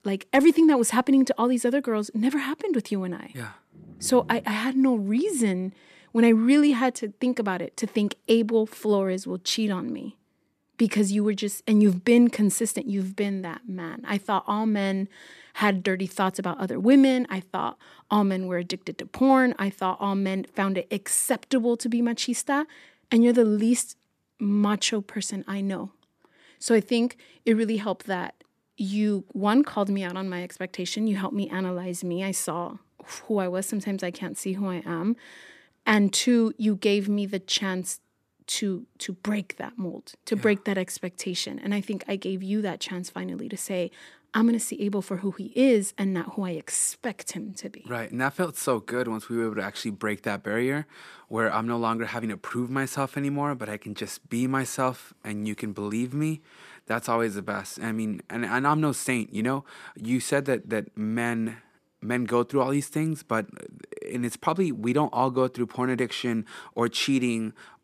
Like everything that was happening to all these other girls never happened with you and I. Yeah. So I, I had no reason when I really had to think about it, to think Abel Flores will cheat on me. Because you were just, and you've been consistent. You've been that man. I thought all men had dirty thoughts about other women. I thought all men were addicted to porn. I thought all men found it acceptable to be machista. And you're the least macho person I know. So I think it really helped that you, one, called me out on my expectation. You helped me analyze me. I saw who I was. Sometimes I can't see who I am. And two, you gave me the chance. To, to break that mold, to yeah. break that expectation. And I think I gave you that chance finally to say, I'm gonna see Abel for who he is and not who I expect him to be. Right. And that felt so good once we were able to actually break that barrier where I'm no longer having to prove myself anymore, but I can just be myself and you can believe me. That's always the best. I mean, and, and I'm no saint, you know? You said that that men men go through all these things, but and it's probably, we don't all go through porn addiction or cheating